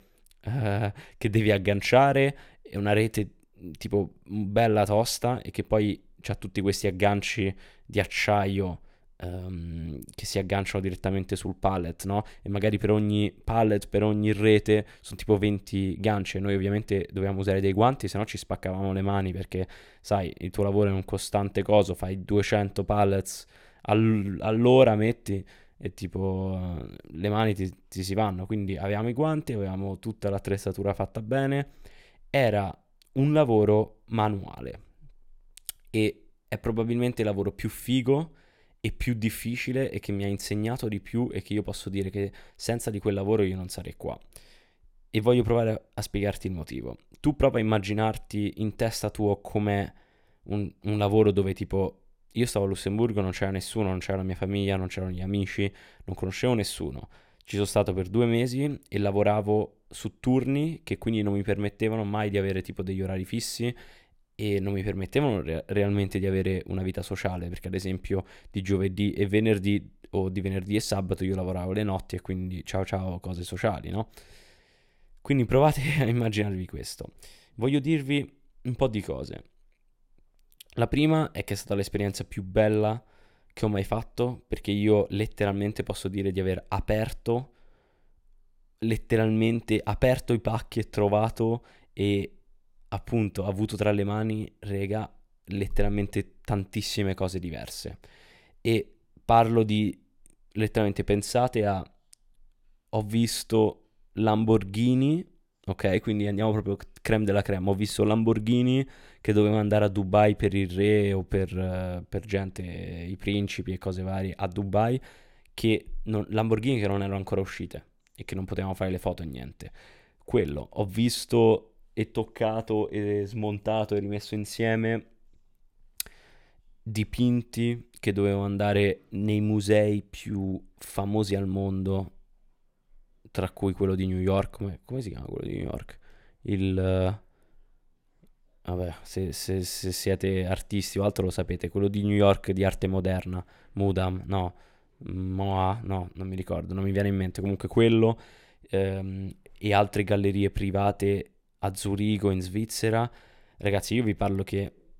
uh, che devi agganciare e una rete tipo bella tosta e che poi ha tutti questi agganci di acciaio che si agganciano direttamente sul palette no? e magari per ogni pallet, per ogni rete sono tipo 20 ganci noi ovviamente dovevamo usare dei guanti se no ci spaccavamo le mani perché sai il tuo lavoro è un costante coso fai 200 pallets all'ora metti e tipo le mani ti, ti si vanno quindi avevamo i guanti avevamo tutta l'attrezzatura fatta bene era un lavoro manuale e è probabilmente il lavoro più figo e più difficile e che mi ha insegnato di più e che io posso dire che senza di quel lavoro io non sarei qua. E voglio provare a spiegarti il motivo. Tu prova a immaginarti in testa tua come un, un lavoro dove, tipo, io stavo a Lussemburgo, non c'era nessuno, non c'era la mia famiglia, non c'erano gli amici, non conoscevo nessuno. Ci sono stato per due mesi e lavoravo su turni che quindi non mi permettevano mai di avere tipo degli orari fissi e non mi permettevano re- realmente di avere una vita sociale, perché ad esempio di giovedì e venerdì o di venerdì e sabato io lavoravo le notti e quindi ciao ciao cose sociali, no? Quindi provate a immaginarvi questo. Voglio dirvi un po' di cose. La prima è che è stata l'esperienza più bella che ho mai fatto, perché io letteralmente posso dire di aver aperto letteralmente aperto i pacchi e trovato e appunto ha avuto tra le mani rega letteralmente tantissime cose diverse e parlo di letteralmente pensate a ho visto Lamborghini ok quindi andiamo proprio creme della crema ho visto Lamborghini che doveva andare a Dubai per il re o per, uh, per gente i principi e cose varie a Dubai Che non, Lamborghini che non erano ancora uscite e che non potevano fare le foto e niente quello ho visto è toccato e smontato e rimesso insieme dipinti che dovevo andare nei musei più famosi al mondo tra cui quello di New York come, come si chiama quello di New York il uh, vabbè se, se, se siete artisti o altro lo sapete quello di New York di arte moderna moda no moa no non mi ricordo non mi viene in mente comunque quello um, e altre gallerie private a Zurigo, in Svizzera, ragazzi, io vi parlo che